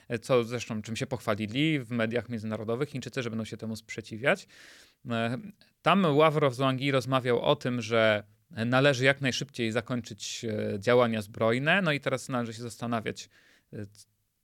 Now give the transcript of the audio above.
co zresztą czym się pochwalili w mediach międzynarodowych Chińczycy, że będą się temu sprzeciwiać. Tam Ławrow z Angi rozmawiał o tym, że należy jak najszybciej zakończyć działania zbrojne, no i teraz należy się zastanawiać,